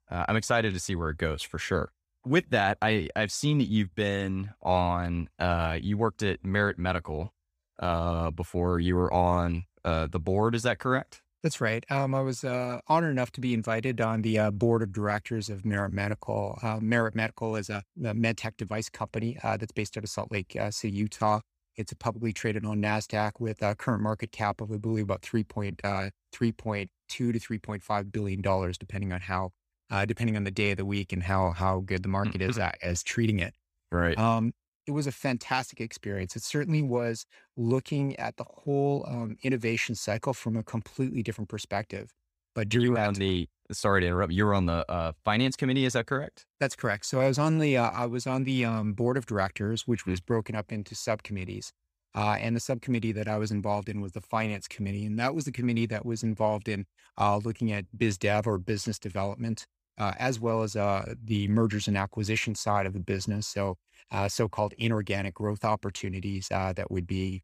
Uh, I'm excited to see where it goes for sure. With that, I I've seen that you've been on, uh, you worked at Merit Medical uh, before you were on uh, the board. Is that correct? That's right. Um, I was uh, honored enough to be invited on the uh, board of directors of Merit Medical. Uh, Merit Medical is a, a medtech device company uh, that's based out of Salt Lake uh, City, Utah. It's a publicly traded on NASDAQ with a uh, current market cap of, I believe, about three point uh, three point two to three point five billion dollars, depending on how uh, depending on the day of the week and how how good the market mm-hmm. is at, as treating it. Right. Um, it was a fantastic experience. It certainly was looking at the whole um, innovation cycle from a completely different perspective. But do you the? Sorry to interrupt. You were on the uh, finance committee. Is that correct? That's correct. So I was on the uh, I was on the um, board of directors, which was mm-hmm. broken up into subcommittees, uh, and the subcommittee that I was involved in was the finance committee, and that was the committee that was involved in uh, looking at biz dev or business development. Uh, as well as uh, the mergers and acquisition side of the business, so uh, so-called inorganic growth opportunities uh, that would be